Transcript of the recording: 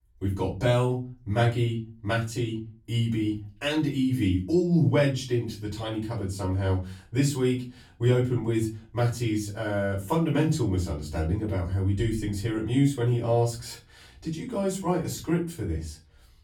We've got Belle, Maggie, Matty, E.B. And Evie, all wedged into the tiny cupboard somehow. This week, we open with Matty's uh, fundamental misunderstanding about how we do things here at Muse when he asks, Did you guys write a script for this?